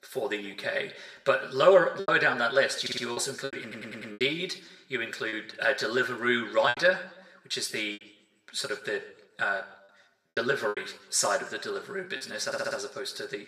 for the UK. But lower lower down that list, you also include Indeed. You include uh, Deliveroo Rider, which is the sort of the uh, delivery side of the delivery business, as opposed to the